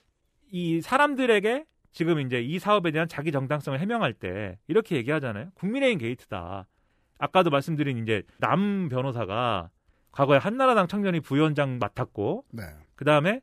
이 사람들에게. 지금 이제 이 사업에 대한 자기 정당성을 해명할 때 이렇게 얘기하잖아요. 국민의힘 게이트다. 아까도 말씀드린 이제 남 변호사가 과거에 한나라당 청년이 부위원장 맡았고, 그 다음에